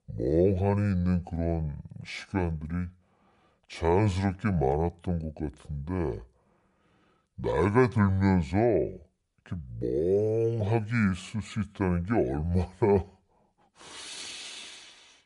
멍하니 있는 그런 시간들이 자연스럽게 많았던 것 같은데 나이가 들면서 이렇게 멍하게 있을 수 있다는 게 얼마나